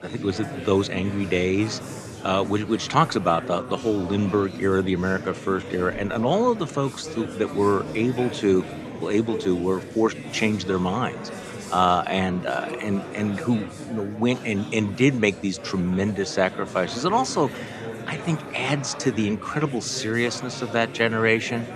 Uh, I think it was those Angry Days, uh, which, which talks about the the whole Lindbergh era, the America First era, and and all of the folks who th- that were able to were well, able to were forced to change their minds, uh, and uh, and and who you know, went and and did make these tremendous sacrifices, and also. I think adds to the incredible seriousness of that generation.